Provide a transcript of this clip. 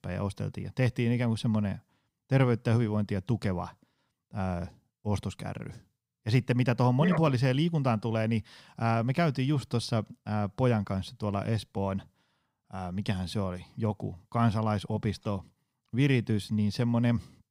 Ja osteltiin ja tehtiin ikään kuin semmoinen terveyttä hyvinvointi ja hyvinvointia tukeva ää, ostoskärry. Ja sitten mitä monipuoliseen liikuntaan tulee, niin ää, me käytiin just tuossa pojan kanssa tuolla Espoon, ää, mikähän se oli, joku kansalaisopisto viritys, niin semmoinen